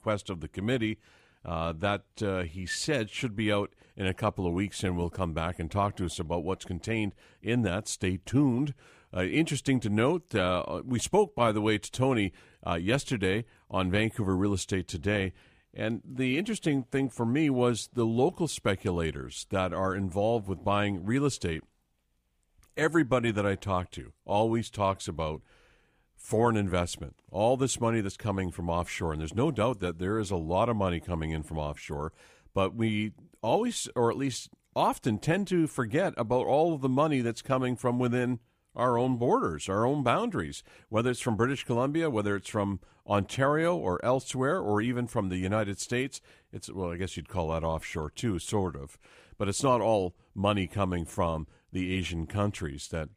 of the committee. Uh, that uh, he said should be out in a couple of weeks and we'll come back and talk to us about what's contained in that stay tuned uh, interesting to note uh, we spoke by the way to tony uh, yesterday on vancouver real estate today and the interesting thing for me was the local speculators that are involved with buying real estate everybody that i talk to always talks about Foreign investment, all this money that's coming from offshore. And there's no doubt that there is a lot of money coming in from offshore, but we always, or at least often, tend to forget about all of the money that's coming from within our own borders, our own boundaries, whether it's from British Columbia, whether it's from Ontario or elsewhere, or even from the United States. It's, well, I guess you'd call that offshore too, sort of. But it's not all money coming from the Asian countries that